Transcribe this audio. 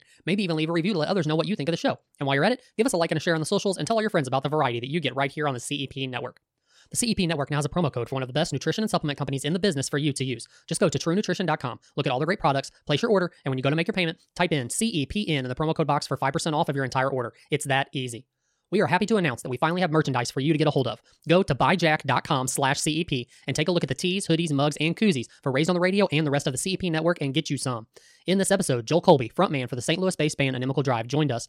Maybe even leave a review to let others know what you think of the show. And while you're at it, give us a like and a share on the socials and tell all your friends about the variety that you get right here on the CEP Network. The CEP Network now has a promo code for one of the best nutrition and supplement companies in the business for you to use. Just go to TrueNutrition.com, look at all their great products, place your order, and when you go to make your payment, type in CEPN in the promo code box for 5% off of your entire order. It's that easy. We are happy to announce that we finally have merchandise for you to get a hold of. Go to buyjack.com slash CEP and take a look at the tees, hoodies, mugs, and koozies for Raised on the Radio and the rest of the CEP network and get you some. In this episode, Joel Colby, frontman for the St. Louis based band Animical Drive, joined us